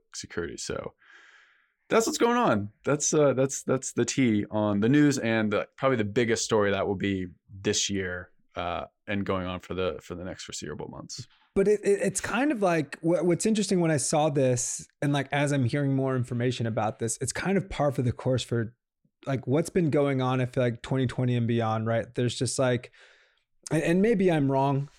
security. So. That's what's going on that's uh that's that's the tea on the news and the, probably the biggest story that will be this year uh and going on for the for the next foreseeable months but it, it, it's kind of like what's interesting when I saw this and like as I'm hearing more information about this, it's kind of par for the course for like what's been going on if like twenty twenty and beyond right there's just like and maybe I'm wrong